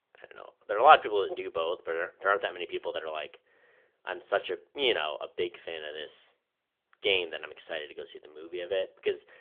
I don't know. There are a lot of people that do both, but there aren't that many people that are like, "I'm such a you know a big fan of this game that I'm excited to go see the movie of it." Because